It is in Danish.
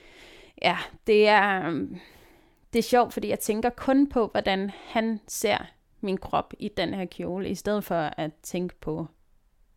ja, det, er, det er sjovt, fordi jeg tænker kun på, hvordan han ser min krop i den her kjole, i stedet for at tænke på,